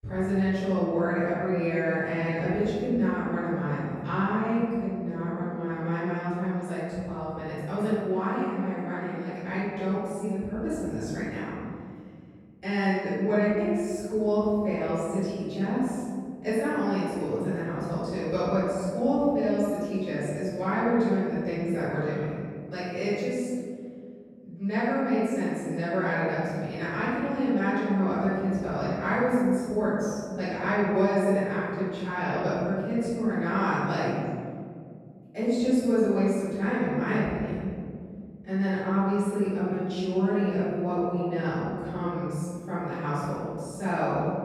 presidential award every year. And a bitch could not run a mile. I could not run a mile. My mile time was like 12 minutes. I was like, why am I running? Like, I don't see the purpose in this right now. And what I think school fails to teach us, it's not only in school, it's in the household too. But what school fails to teach us is why we're doing the things that we're doing. Like it just never made sense and never added up to me. And I can only imagine how other kids felt. Like I was in sports, like I was an active child. But for kids who are not, like it just was a waste of time, in my opinion. And then obviously, a majority of what we know comes from the household. So